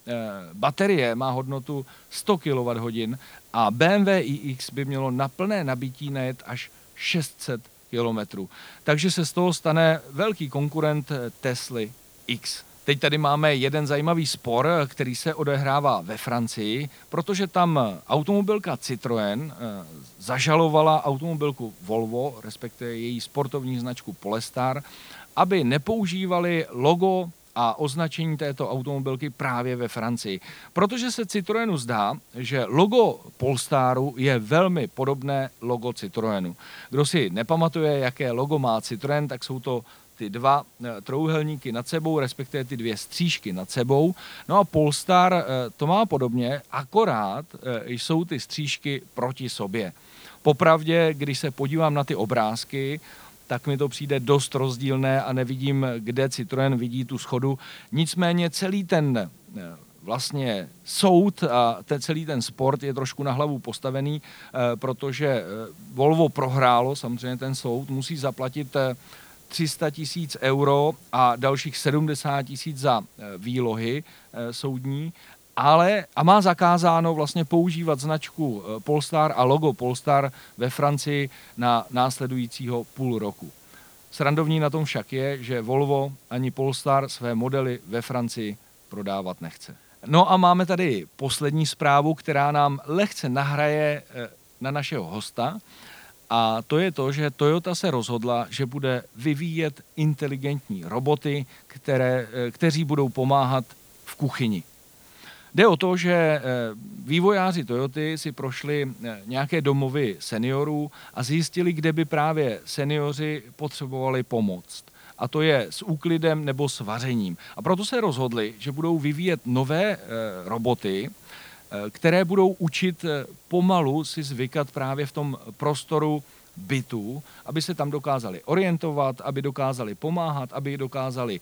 baterie má hodnotu 100 kWh a BMW iX by mělo na plné nabití najet až 600 km. Takže se z toho stane velký konkurent Tesly X. Teď tady máme jeden zajímavý spor, který se odehrává ve Francii, protože tam automobilka Citroën zažalovala automobilku Volvo, respektive její sportovní značku Polestar, aby nepoužívali logo a označení této automobilky právě ve Francii. Protože se Citroenu zdá, že logo Polestaru je velmi podobné logo Citroenu. Kdo si nepamatuje, jaké logo má Citroen, tak jsou to. Ty dva trouhelníky nad sebou, respektive ty dvě střížky nad sebou. No a Polstar to má podobně, akorát jsou ty střížky proti sobě. Popravdě, když se podívám na ty obrázky, tak mi to přijde dost rozdílné a nevidím, kde Citroen vidí tu schodu. Nicméně celý ten vlastně soud a ten celý ten sport je trošku na hlavu postavený, protože Volvo prohrálo, samozřejmě ten soud musí zaplatit. 300 tisíc euro a dalších 70 tisíc za výlohy e, soudní, ale a má zakázáno vlastně používat značku Polestar a logo Polestar ve Francii na následujícího půl roku. Srandovní na tom však je, že Volvo ani Polstar své modely ve Francii prodávat nechce. No a máme tady poslední zprávu, která nám lehce nahraje e, na našeho hosta. A to je to, že Toyota se rozhodla, že bude vyvíjet inteligentní roboty, které, kteří budou pomáhat v kuchyni. Jde o to, že vývojáři Toyoty si prošli nějaké domovy seniorů a zjistili, kde by právě seniori potřebovali pomoc. A to je s úklidem nebo s vařením. A proto se rozhodli, že budou vyvíjet nové roboty. Které budou učit pomalu si zvykat právě v tom prostoru bytu, aby se tam dokázali orientovat, aby dokázali pomáhat, aby dokázali